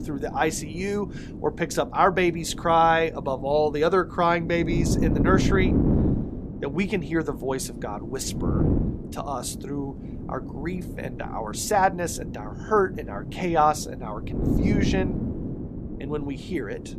through the icu or picks up our baby's cry above all the other crying babies in the nursery, that we can hear the voice of god whisper to us through our grief and our sadness and our hurt and our chaos and our confusion and when we hear it